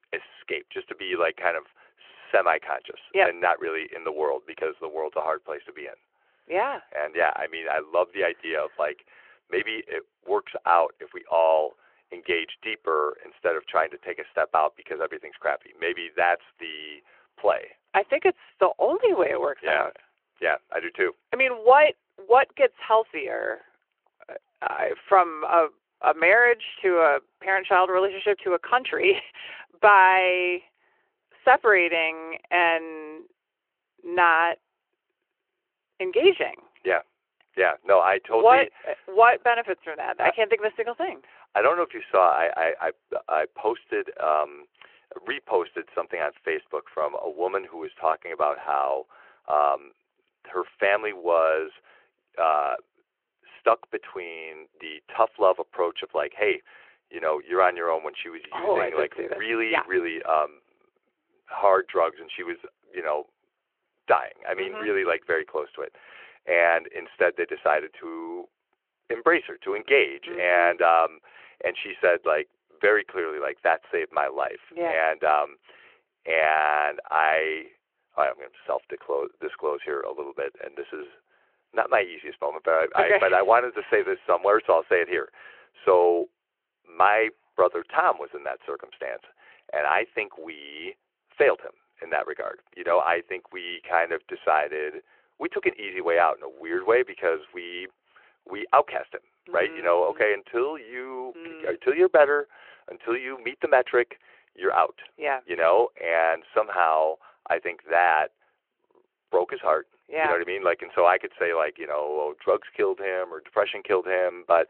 Escape just to be like kind of semi-conscious yep. and not really in the world because the world's a hard place to be in. Yeah, and yeah, I mean, I love the idea of like maybe it works out if we all engage deeper instead of trying to take a step out because everything's crappy. Maybe that's the play. I think it's the only way it works yeah. out. Yeah, I do too. I mean, what what gets healthier from a a marriage to a parent-child relationship to a country by separating and not engaging yeah yeah no i totally what, what benefits from that I, I can't think of a single thing i don't know if you saw i I, I, I posted um, reposted something on facebook from a woman who was talking about how um, her family was uh, Stuck between the tough love approach of like, hey, you know, you're on your own. When she was using oh, like really, yeah. really um, hard drugs, and she was, you know, dying. I mean, mm-hmm. really like very close to it. And instead, they decided to embrace her to engage, mm-hmm. and um, and she said like very clearly, like that saved my life. Yeah. And um, and I, right, I'm going to self disclose here a little bit, and this is not my easiest moment but I, okay. I, but I wanted to say this somewhere so i'll say it here so my brother tom was in that circumstance and i think we failed him in that regard you know i think we kind of decided we took an easy way out in a weird way because we we outcast him right mm-hmm. you know okay until you mm-hmm. until you're better until you meet the metric you're out yeah you know and somehow i think that Broke his heart. Yeah. You know what I mean? Like, and so I could say, like, you know, oh, drugs killed him or depression killed him, but